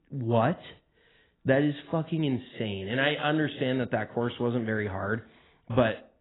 what that is fucking insane and i understand that that course wasn't very hard but